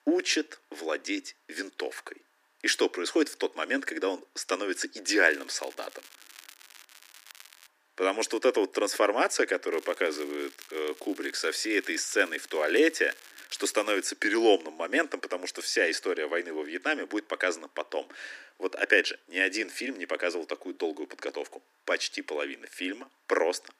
учат владеть винтовкой. И что происходит в тот момент, когда он становится идеальным солдатом. Потому что вот эта вот трансформация, которую показывает э, Кубрик со всей этой сценой в туалете, что становится переломным моментом, потому что вся история войны во Вьетнаме будет показана потом. Вот опять же, ни один фильм не показывал такую долгую подготовку. Почти половина фильма просто